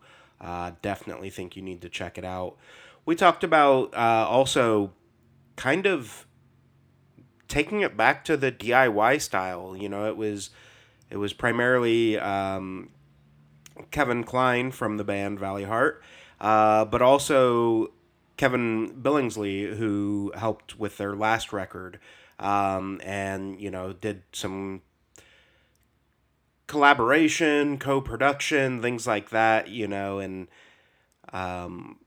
definitely think you need to check it out we talked about uh, also kind of taking it back to the diy style you know it was it was primarily um, Kevin Klein from the band Valley Heart uh but also Kevin Billingsley who helped with their last record um and you know did some collaboration co-production things like that you know and um